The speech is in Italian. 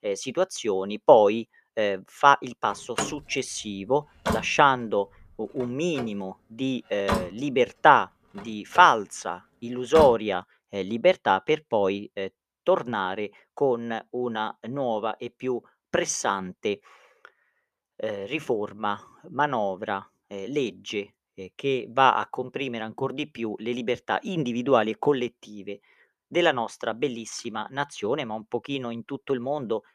eh, situazioni, poi eh, fa il passo successivo, lasciando un minimo di eh, libertà, di falsa, illusoria libertà per poi eh, tornare con una nuova e più pressante eh, riforma, manovra, eh, legge eh, che va a comprimere ancora di più le libertà individuali e collettive della nostra bellissima nazione, ma un pochino in tutto il mondo